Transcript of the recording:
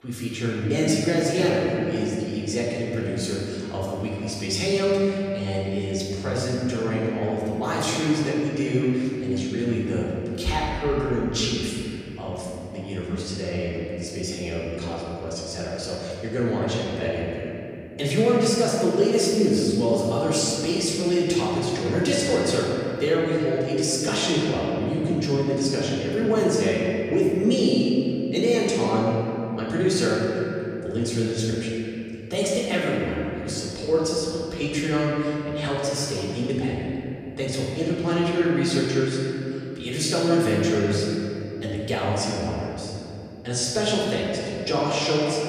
we feature Nancy Graziano, who is the executive producer of the Weekly Space Hangout and is present during all of the live streams that we do and is really the cat herder in chief of the Universe Today and the Weekly Space Hangout and CosmoQuest, et cetera. So, you're going to want to check out that interview. And if you want to discuss the latest news as well as other space related topics, join our Discord server. There, we hold a discussion club where you can join the discussion every Wednesday with me and Anton, my producer. The links are in the description. Thanks to everyone who supports us on Patreon and helps us stay independent. Thanks to all the interplanetary researchers, the interstellar adventurers, and the galaxy wanderers. And a special thanks to Josh Schultz